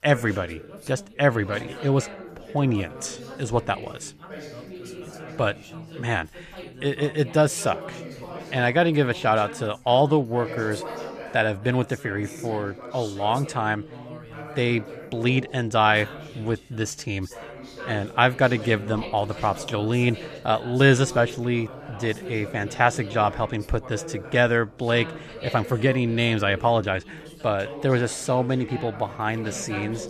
everybody, just everybody. It was poignant, is what that was. But man, it, it, it does suck. And I got to give a shout out to all the workers that have been with the Fury for a long time. They bleed and die with this team and i've got to give them all the props jolene uh, liz especially did a fantastic job helping put this together blake if i'm forgetting names i apologize but there were just so many people behind the scenes